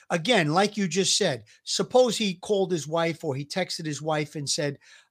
again, like you just said, suppose he called his wife or he texted his wife and said,